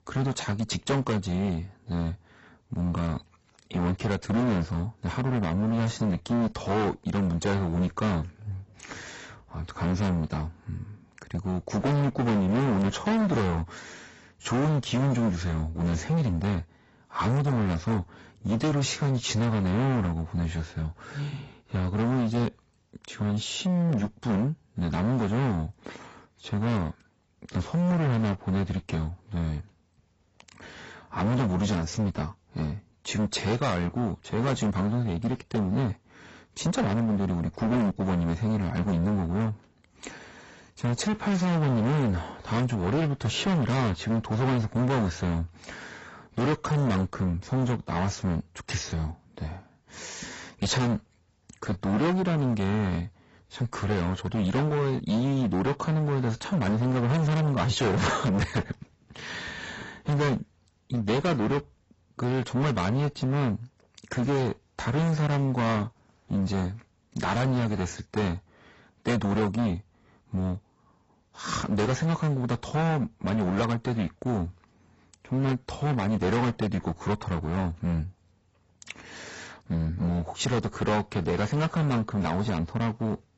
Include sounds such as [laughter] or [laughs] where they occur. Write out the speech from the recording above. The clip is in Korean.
그래도 자기 직전까지, 네, 뭔가, 이 원키라 들으면서 네, 하루를 마무리하시는 느낌이 더 이런 문자에서 오니까, 아, 감사합니다. 그리고 9069번님은 오늘 처음 들어요. 좋은 기운 좀 주세요. 오늘 생일인데 아무도 몰라서 이대로 시간이 지나가네요.라고 보내주셨어요. 야, 그러면 이제 지금 한 16분 네, 남은 거죠. 제가 선물을 하나 보내드릴게요. 네, 아무도 모르지 않습니다. 예. 네. 지금 제가 알고 제가 지금 방송에서 얘기를 했기 때문에 진짜 많은 분들이 우리 9069번님의 생일을 알고 있는 거고요. 자, 7845호 님은 다음 주 월요일부터 시험이라 지금 도서관에서 공부하고 있어요. 노력한 만큼 성적 나왔으면 좋겠어요. 네. 이게 참그 노력이라는 게참 그래요. 저도 이런 거에 이 노력하는 거에 대해서 참 많이 생각을 한 사람인 거 아시죠, 여러분 [laughs] 네. 그러니까 이 내가 노력을 정말 많이 했지만 그게 다른 사람과 이제 나란히 하게 됐을 때내 노력이 뭐 하, 내가 생각한 것보다 더 많이 올라갈 때도 있고, 정말 더 많이 내려갈 때도 있고, 그렇더라고요. 음, 음 뭐, 혹시라도 그렇게 내가 생각한 만큼 나오지 않더라고